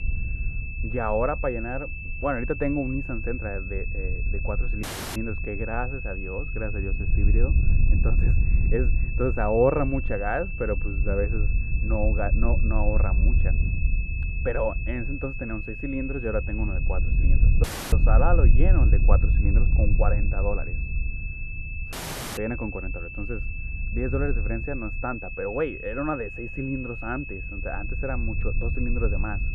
Y ahora para llenar... Bueno, ahorita tengo un Nissan Sentra de 4 eh, de cilindros que gracias a Dios, gracias a Dios es híbrido. Entonces, es, entonces ahorra mucha gas, pero pues a veces... No, no, no ahorra mucha. Pero en ese entonces tenía un 6 cilindros y ahora tengo uno de 4 cilindros. Entonces ahora lo lleno el de 4 cilindros con 40 dólares. Se llena con 40 dólares. Entonces 10 dólares de diferencia no es tanta. Pero güey, era una de 6 cilindros antes. Antes era mucho, 2 cilindros de más.